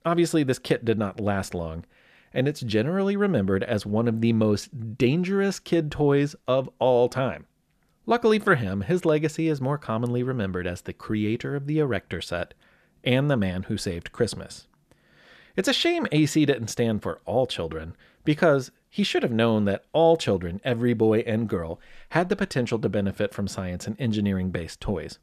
Obviously, this kit did not last long. And it's generally remembered as one of the most dangerous kid toys of all time. Luckily for him, his legacy is more commonly remembered as the creator of the Erector set and the man who saved Christmas. It's a shame AC didn't stand for all children, because he should have known that all children, every boy and girl, had the potential to benefit from science and engineering based toys.